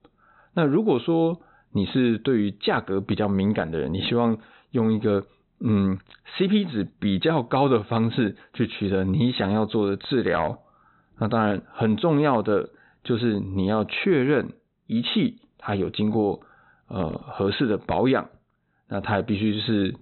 那如果说你是对于价格比较敏感的人，你希望用一个嗯 CP 值比较高的方式去取得你想要做的治疗，那当然很重要的就是你要确认仪器它有经过呃合适的保养。那它也必须是